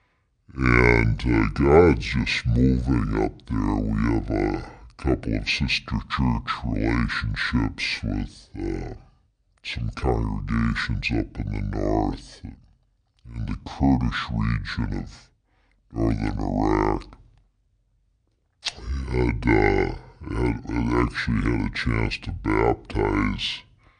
and uh, God's just moving up there. We have a couple of sister church relationships with uh, some congregations up in the north, in the Kurdish region of northern Iraq. I had uh, had I actually had a chance to baptize